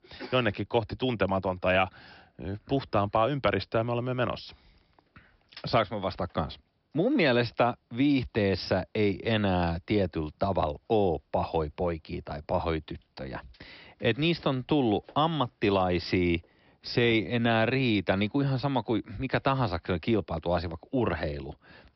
jonnekin kohti tuntematonta ja puhtaampaa ympäristöä me olemme menossa. Saanko mä vastaa kanssa? Mun mielestä viihteessä ei enää tietyllä tavalla ole pahoi poikia tai pahoi tyttöjä. Et niistä on tullut ammattilaisia, se ei enää riitä. Niinku ihan sama kuin mikä tahansa kilpailtu asia, vaikka urheilu.